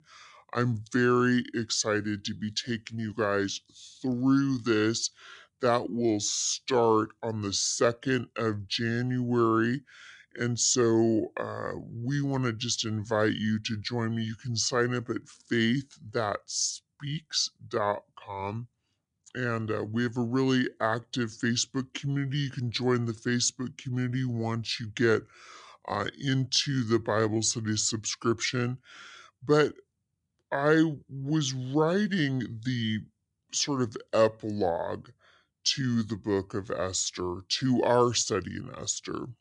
I'm very excited to be taking you guys through this. That will start on the 2nd of January, and so uh, we want to just invite you to join me. You can sign up at FaithThatSpeaks.com, and uh, we have a really active Facebook community. You can join the Facebook community once you get uh, into the Bible study subscription. But I was writing the sort of epilogue. To the book of esther to our study in esther